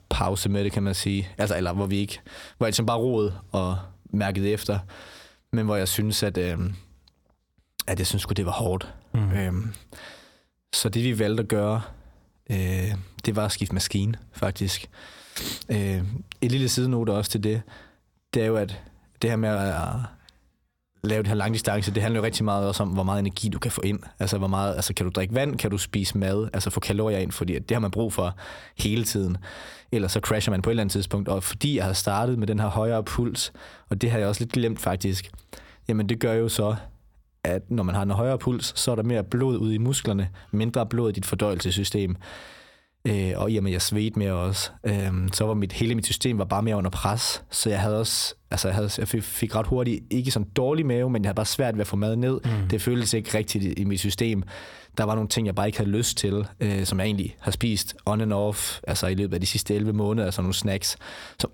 pause med det, kan man sige. Altså, eller hvor vi ikke... Hvor jeg ligesom bare roede og mærkede efter. Men hvor jeg synes, at... Øh, at jeg synes skulle det var hårdt. Mm. Øh, så det, vi valgte at gøre, øh, det var at skifte maskine, faktisk. En øh, et lille sidenote også til det, det er jo, at det her med at lave det her langdistance, det handler jo rigtig meget også om, hvor meget energi du kan få ind. Altså, hvor meget, altså kan du drikke vand? Kan du spise mad? Altså, få kalorier ind? Fordi det har man brug for hele tiden eller så crasher man på et eller andet tidspunkt, og fordi jeg havde startet med den her højere puls, og det har jeg også lidt glemt faktisk, jamen det gør jo så, at når man har en højere puls, så er der mere blod ud i musklerne, mindre blod i dit fordøjelsessystem, øh, og jamen jeg svedte mere også, øh, så var mit, hele mit system var bare mere under pres, så jeg havde, også, altså jeg havde jeg, fik ret hurtigt, ikke sådan dårlig mave, men jeg havde bare svært ved at få mad ned, mm. det føltes ikke rigtigt i, i mit system, der var nogle ting, jeg bare ikke havde lyst til, øh, som jeg egentlig har spist on and off, altså i løbet af de sidste 11 måneder, altså nogle snacks, som